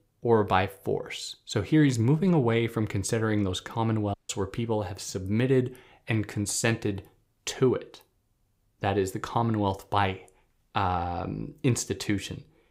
or by force. So here he's moving away from considering those Commonwealths where people have submitted and consented to it. That is the Commonwealth by um, institution.